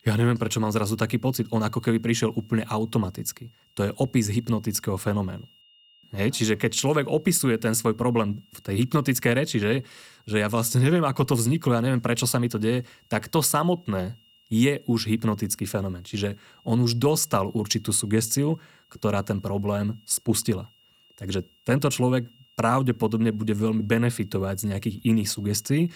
Ja neviem, prečo mám zrazu taký pocit, on ako keby prišiel úplne automaticky. To je opis hypnotického fenoménu. Hej, čiže keď človek opisuje ten svoj problém v tej hypnotickej reči, že, že ja vlastne neviem, ako to vzniklo, ja neviem, prečo sa mi to deje, tak to samotné je už hypnotický fenomén, Čiže on už dostal určitú sugestiu, ktorá ten problém spustila. Takže tento človek pravdepodobne bude veľmi benefitovať z nejakých iných sugestií